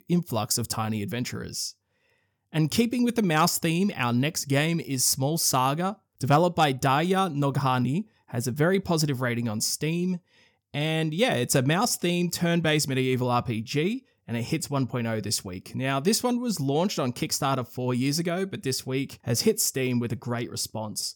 influx of tiny adventurers. And keeping with the mouse theme, our next game is Small Saga, developed by Daya Noghani, has a very positive rating on Steam. And yeah, it's a mouse-themed turn-based medieval RPG and it hits 1.0 this week. Now, this one was launched on Kickstarter four years ago, but this week has hit Steam with a great response.